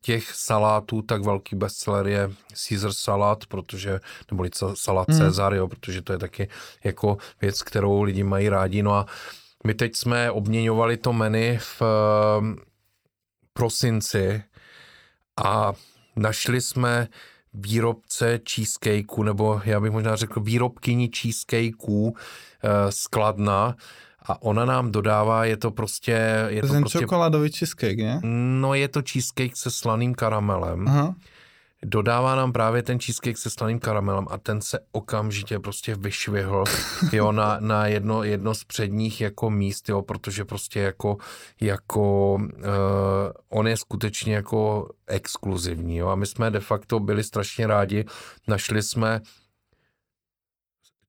těch salátů, tak velký bestseller je Caesar Salat, nebo salát Cezary, mm. protože to je taky jako věc, kterou lidi mají rádi. No a my teď jsme obměňovali to menu v prosinci a našli jsme výrobce cheesecakeů, nebo já bych možná řekl výrobkyní cheesecakeů, skladna, a ona nám dodává, je to prostě... Je Zem to prostě, čokoládový cheesecake, ne? No je to cheesecake se slaným karamelem. Aha. Dodává nám právě ten cheesecake se slaným karamelem a ten se okamžitě prostě vyšvihl na, na jedno, jedno z předních jako míst, jo, protože prostě jako, jako uh, on je skutečně jako exkluzivní. Jo, a my jsme de facto byli strašně rádi, našli jsme